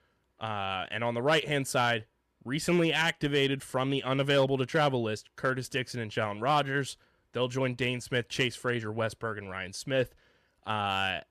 and on the right hand side, Recently activated from the unavailable to travel list, Curtis Dixon and John Rogers. They'll join Dane Smith, Chase Frazier, Westberg, and Ryan Smith. Uh,